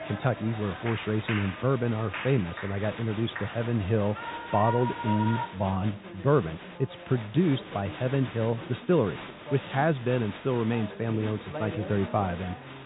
Kentucky where horse racing and bourbon are famous, and I got introduced to Heaven Hill bottled in Bond bourbon. It's produced by Heaven Hill Distillery. Which has been and still remains family owned since 1935. And